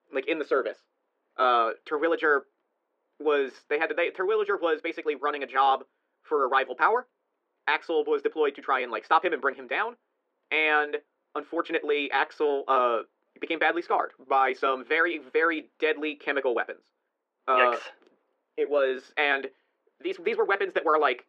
like in the service uh terwilliger was they had to they terwilliger was basically running a job for a rival power axel was deployed to try and like stop him and bring him down and unfortunately axel uh became badly scarred by some very very deadly chemical weapons uh, it was and these these were weapons that were like